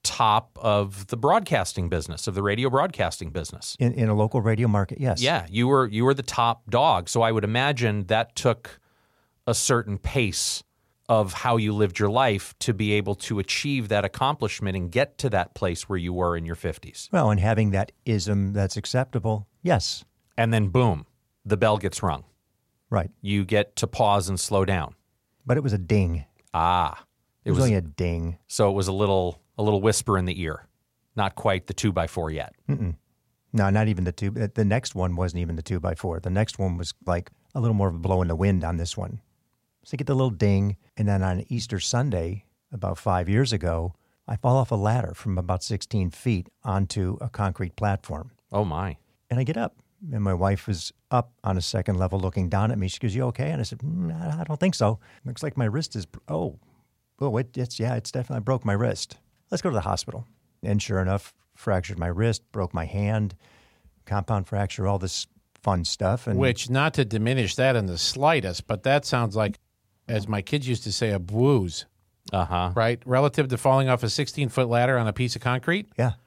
top of the broadcasting business, of the radio broadcasting business. In, in a local radio market, yes. Yeah, you were, you were the top dog. So I would imagine that took a certain pace of how you lived your life to be able to achieve that accomplishment and get to that place where you were in your 50s. Well, and having that ism that's acceptable. Yes. And then, boom, the bell gets rung. Right. You get to pause and slow down. But it was a ding. Ah. It, it was only really a ding, so it was a little, a little whisper in the ear, not quite the two by four yet. Mm-mm. No, not even the two. The next one wasn't even the two by four. The next one was like a little more of a blow in the wind. On this one, so I get the little ding, and then on Easter Sunday, about five years ago, I fall off a ladder from about sixteen feet onto a concrete platform. Oh my! And I get up, and my wife is up on a second level looking down at me. She goes, "You okay?" And I said, mm, "I don't think so. Looks like my wrist is oh." Oh, it, it's yeah, it's definitely broke my wrist. Let's go to the hospital, and sure enough, fractured my wrist, broke my hand, compound fracture, all this fun stuff. And which, not to diminish that in the slightest, but that sounds like, as my kids used to say, a booze. Uh huh. Right. Relative to falling off a sixteen-foot ladder on a piece of concrete. Yeah.